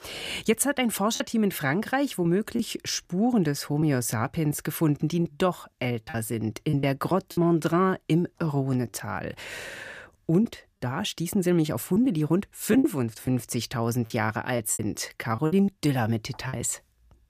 Jetzt hat ein Forscherteam in Frankreich womöglich Spuren des Homo sapiens gefunden, die doch älter sind. In der Grotte Mandrin im Rhonetal. Und da stießen sie nämlich auf Funde, die rund 55.000 Jahre alt sind. Caroline Diller mit Details.